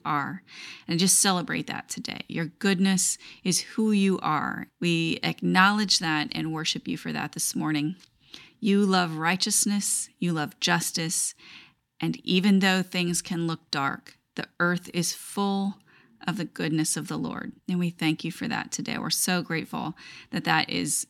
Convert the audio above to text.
are. And just celebrate that today. Your goodness is who you are. We acknowledge that and worship you for that this morning. You love righteousness, you love justice, and even though things can look dark, the earth is full of the goodness of the Lord. And we thank you for that today. We're so grateful that that is